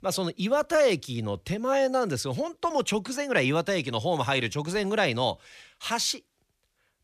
まあ、その岩田駅の手前なんですよ本当もう直前ぐらい岩田駅の方も入る直前ぐらいの橋…